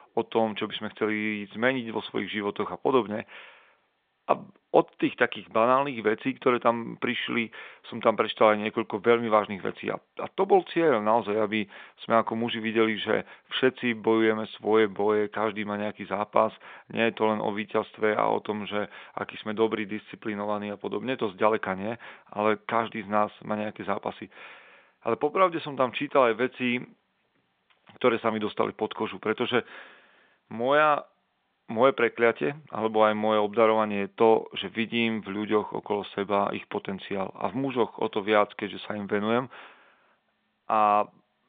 o tom, čo by sme chceli zmeniť vo svojich životoch a podobne. A od tých takých banálnych vecí, ktoré tam prišli, som tam prečtal aj niekoľko veľmi vážnych vecí. A to bol cieľ naozaj, aby sme ako muži videli, že všetci bojujeme svoje boje, každý má nejaký zápas. Nie je to len o víťazstve a o tom, že aký sme dobrí, disciplinovaní a podobne. To zďaleka nie, ale každý z nás má nejaké zápasy. Ale popravde som tam čítal aj veci, ktoré sa mi dostali pod kožu. Pretože moja moje prekliatie, alebo aj moje obdarovanie je to, že vidím v ľuďoch okolo seba ich potenciál. A v mužoch o to viac, že sa im venujem. A